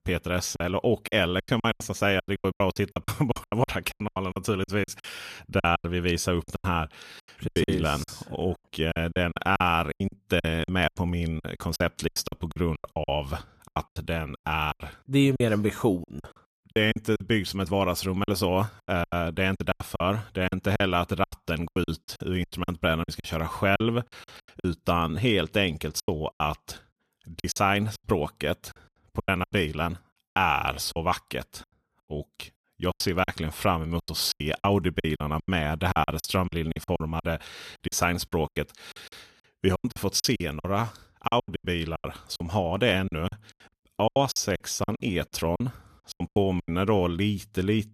Peter S. Eller och eller kan man nästan säga. Det går ju bra att titta på båda våra kanaler naturligtvis. Där vi visar upp den här Precis. bilen. Och eh, den är inte med på min konceptlista på grund av att den är. Det är ju mer en vision. Det är inte byggt som ett vardagsrum eller så. Det är inte därför. Det är inte heller att ratten går ut ur instrumentbrädan vi ska köra själv. Utan helt enkelt så att Designspråket på denna bilen är så vackert. Och jag ser verkligen fram emot att se Audi-bilarna med det här strömlinjeformade designspråket. Vi har inte fått se några Audi-bilar som har det ännu. A6an E-tron. Som påminner då lite